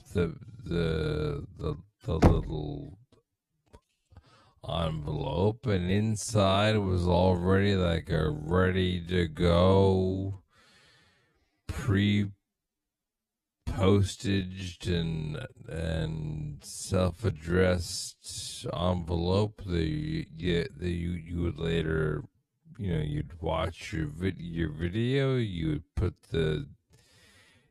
the, the, the, the little envelope and inside was already like a ready to go pre-postaged and, and self-addressed envelope that you, that you you would later you know you'd watch your, vid- your video you would put the